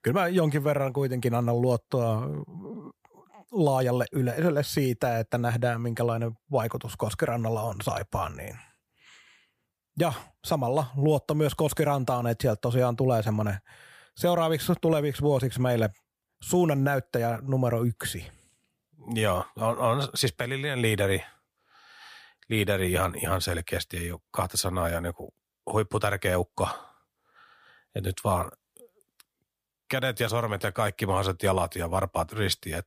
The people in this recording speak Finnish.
kyllä mä jonkin verran kuitenkin annan luottoa laajalle yleisölle siitä, että nähdään minkälainen vaikutus Koskirannalla on Saipaan. Niin. Ja samalla luotto myös Koskirantaan, että sieltä tosiaan tulee semmoinen seuraaviksi tuleviksi vuosiksi meille suunnan numero yksi. Joo, on, on siis pelillinen liideri. Liideri ihan, ihan selkeästi ei ole kahta sanaa ja huipputärkeukko. huipputärkeä ukko. Ja nyt vaan kädet ja sormet ja kaikki mahdolliset jalat ja varpaat risti,